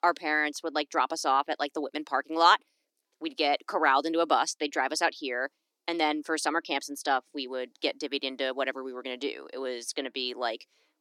our parents would like drop us off at like the Whitman parking lot. We'd get corralled into a bus. They'd drive us out here. And then for summer camps and stuff, we would get divvied into whatever we were going to do. It was going to be like